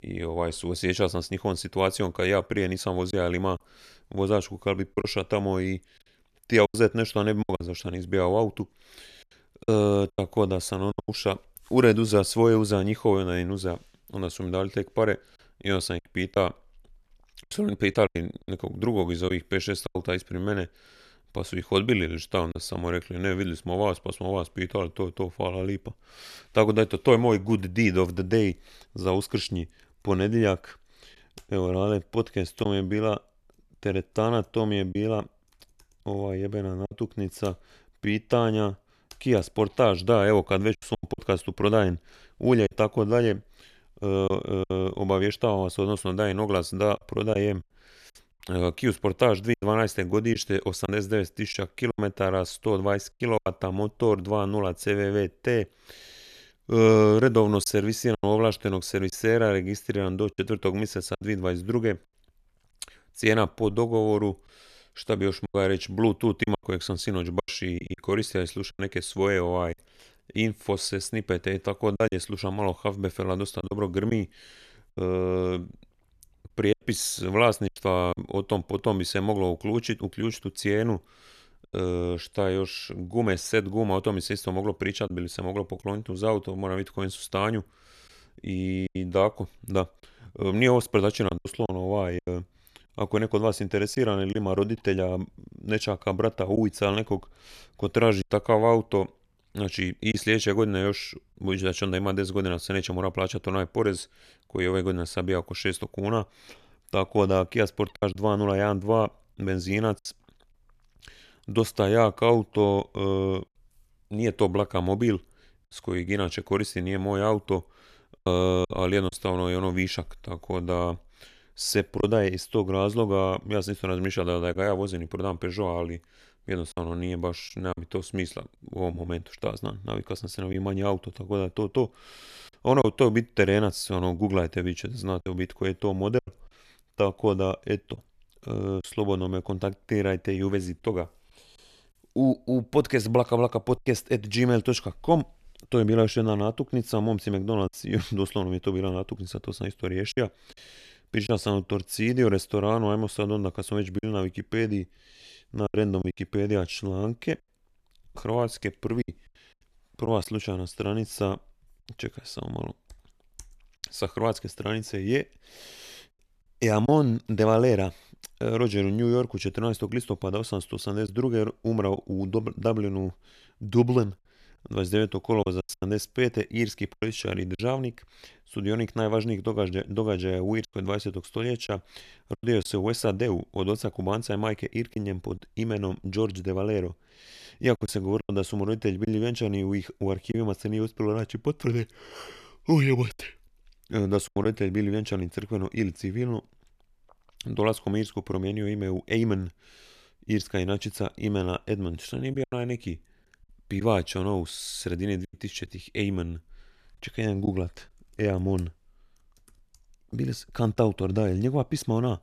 I ovaj, su osjećao sam s njihovom situacijom, kad ja prije nisam vozio ali ima vozačku, kad bi prošao tamo i ti ja uzeti nešto, a ne bi mogao, zašto nisam bijao u autu. E, tako da sam ono uša, ured uzeo svoje, uzeo njihove, onda im onda su mi dali tek pare, i onda sam ih pitao, Jesu oni pitali nekog drugog iz ovih 5-6 alta ispred mene, pa su ih odbili ili šta, onda samo rekli, ne, vidli smo vas, pa smo vas pitali, to je to, hvala lipa. Tako da, eto, to je moj good deed of the day za uskršnji ponedjeljak. Evo, rade, podcast, to mi je bila teretana, to mi je bila ova jebena natuknica, pitanja, Kia Sportage, da, evo, kad već u svom podcastu prodajem ulja i tako dalje, Uh, uh, Obavještavam vas, odnosno dajem oglas da prodajem Kiu uh, Sportaž 2012. godište, 89.000 km, 120 kW, motor 2.0 CVVT, uh, redovno servisiran ovlaštenog servisera, registriran do 4. mjeseca 2022. Cijena po dogovoru, šta bi još mogao reći, Bluetooth ima kojeg sam sinoć baš i, i koristio i sluša neke svoje ovaj... Info se snipete i tako dalje. Slušam malo Hafbefela, dosta dobro grmi. E, prijepis vlasništva, o tom potom bi se moglo uključiti, uključiti u cijenu. E, šta još, gume, set guma, o tom bi se isto moglo pričati, bi li se moglo pokloniti uz auto, mora biti u kojem su stanju. I, dako, da. E, nije ovo sprdačina, doslovno ovaj. E, ako je netko od vas interesiran, ili ima roditelja, nečaka, brata, ujica ili nekog ko traži takav auto, Znači i sljedeće godine još, budući da će onda ima 10 godina, se neće mora plaćati onaj porez koji je ove godine sad oko 600 kuna. Tako da Kia Sportage 2.0.1.2, benzinac, dosta jak auto, e, nije to blaka mobil s kojeg inače koristi, nije moj auto, e, ali jednostavno je ono višak. Tako da se prodaje iz tog razloga, ja sam isto razmišljao da ga ja vozim i prodam Peugeot, ali jednostavno nije baš, nema mi to smisla u ovom momentu šta znam, navikao sam se na ovim manji auto, tako da to, to, ono, to je biti terenac, ono, googlajte, vi ćete znate u biti koji je to model, tako da, eto, e, slobodno me kontaktirajte i u vezi toga u, u podcast blaka, blaka podcast at gmail.com to je bila još jedna natuknica momci McDonald's doslovno mi je to bila natuknica to sam isto riješio pričao sam o Torcidi u restoranu ajmo sad onda kad sam već bili na Wikipediji na random Wikipedia članke. Hrvatske prvi, prva slučajna stranica, čekaj samo malo, sa hrvatske stranice je Jamon de Valera. Rođen u New Yorku 14. listopada 1882. Umrao u Dub- Dublinu Dublin. 29. kolovo za 75. Irski političar i državnik, sudionik najvažnijih događa, događaja u Irskoj 20. stoljeća, rodio se u sad u od oca Kubanca i majke Irkinjem pod imenom George de Valero. Iako se govorilo da su mu roditelji bili vjenčani, u ih u arhivima se nije uspjelo raći potvrde da su mu roditelji bili vjenčani crkveno ili civilno, dolaskom Irsku promijenio ime u eimen Irska inačica imena Edmund, što nije bio onaj neki pivač ono u sredine 2000-ih Eamon čekaj jedan googlat Eamon bilo da je li njegova pisma ona